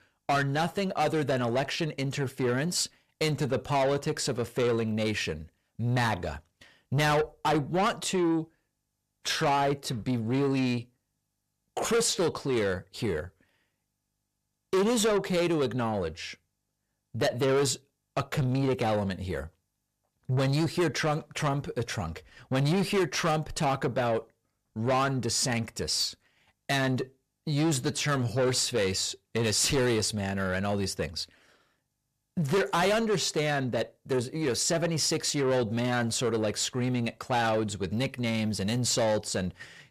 are nothing other than election interference into the politics of a failing nation maga now i want to try to be really crystal clear here it is okay to acknowledge that there is a comedic element here when you hear trunk, trump trump uh, a trunk when you hear trump talk about ron de sanctus and use the term horseface in a serious manner and all these things there i understand that there's you know 76 year old man sort of like screaming at clouds with nicknames and insults and